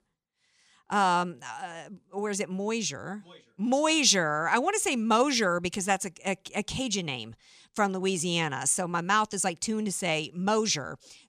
um, uh, is it Moisier. Moisier. I want to say Mosier because that's a, a, a Cajun name. From Louisiana, so my mouth is like tuned to say Mosier.